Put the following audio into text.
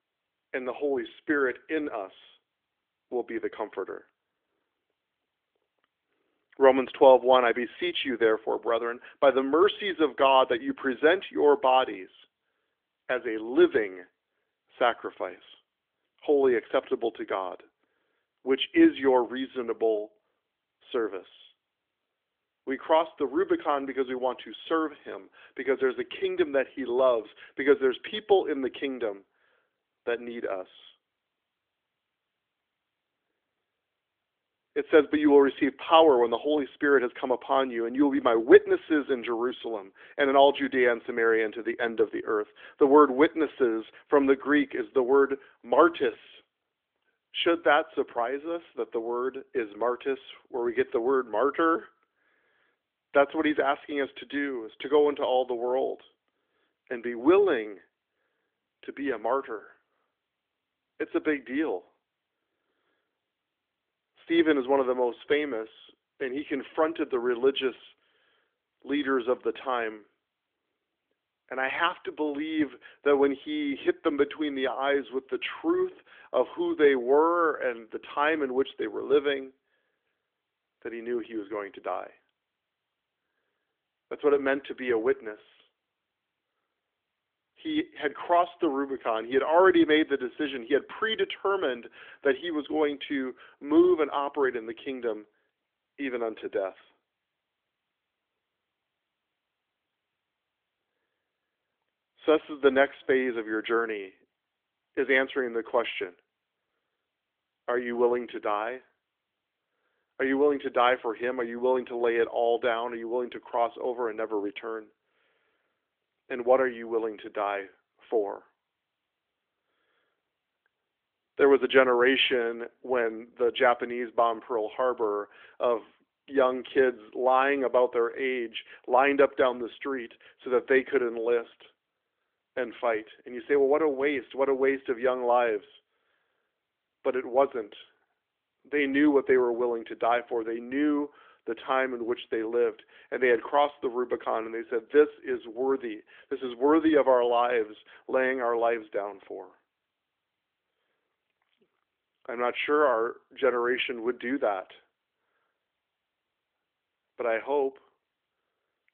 and the Holy Spirit in us will be the comforter. Romans 12:1, I beseech you therefore, brethren, by the mercies of God that you present your bodies as a living sacrifice, wholly acceptable to God, which is your reasonable, Service. We cross the Rubicon because we want to serve Him. Because there's a kingdom that He loves. Because there's people in the kingdom that need us. It says, "But you will receive power when the Holy Spirit has come upon you, and you will be My witnesses in Jerusalem and in all Judea and Samaria and to the end of the earth." The word "witnesses" from the Greek is the word "martis." Should that surprise us that the word is Martis, where we get the word martyr? That's what he's asking us to do is to go into all the world and be willing to be a martyr. It's a big deal. Stephen is one of the most famous, and he confronted the religious leaders of the time. And I have to believe that when he hit them between the eyes with the truth of who they were and the time in which they were living, that he knew he was going to die. That's what it meant to be a witness. He had crossed the Rubicon, he had already made the decision, he had predetermined that he was going to move and operate in the kingdom even unto death. So this is the next phase of your journey is answering the question. Are you willing to die? Are you willing to die for him? Are you willing to lay it all down? Are you willing to cross over and never return? And what are you willing to die for? There was a generation when the Japanese bombed Pearl Harbor of young kids lying about their age lined up down the street so that they could enlist and fight and you say well what a waste what a waste of young lives but it wasn't they knew what they were willing to die for they knew the time in which they lived and they had crossed the rubicon and they said this is worthy this is worthy of our lives laying our lives down for i'm not sure our generation would do that but i hope